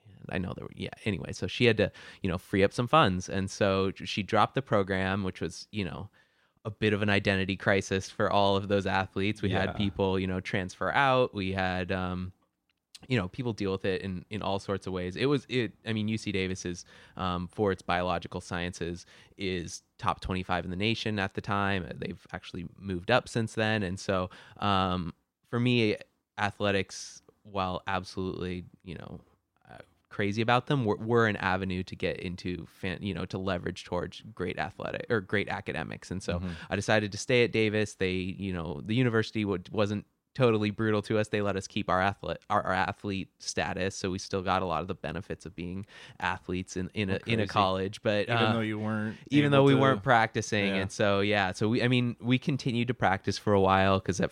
I know there were, yeah. Anyway, so she had to, you know, free up some funds. And so she dropped the program, which was, you know, a bit of an identity crisis for all of those athletes. We yeah. had people, you know, transfer out. We had, um, you know people deal with it in in all sorts of ways it was it i mean uc davis's um for its biological sciences is top 25 in the nation at the time they've actually moved up since then and so um for me athletics while absolutely you know uh, crazy about them were, were an avenue to get into fan you know to leverage towards great athletic or great academics and so mm-hmm. i decided to stay at davis they you know the university wasn't totally brutal to us they let us keep our athlete our, our athlete status so we still got a lot of the benefits of being athletes in in oh, a crazy. in a college but even um, though you weren't even though we to, weren't practicing yeah. and so yeah so we i mean we continued to practice for a while cuz at